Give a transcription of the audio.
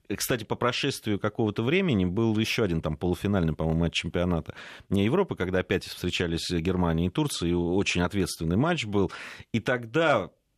кстати, по прошествию какого-то времени, был еще один там полуфинальный, по-моему, матч чемпионата Европы, когда опять встречались Германия и Турция, и очень ответственный матч был. И тогда...